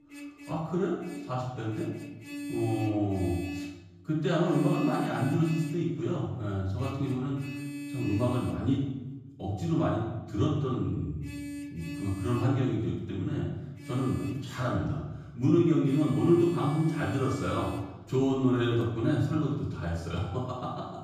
아, 그래요? 40대인데? 어, 그때 아마 음악을 많이 안 들었을 수도 있고요. 예, 저 같은 경우에는 참 음악을 많이 억지로 많이 들었던 그런 환경이었기 때문에 저는 잘 압니다. 문은경님은 오늘도 방송 잘 들었어요. 좋은 노래 덕분에 설거지도 다 했어요.